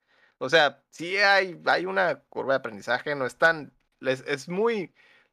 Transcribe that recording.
O sea, sí hay. Hay una curva de aprendizaje. No es tan. Es, es muy.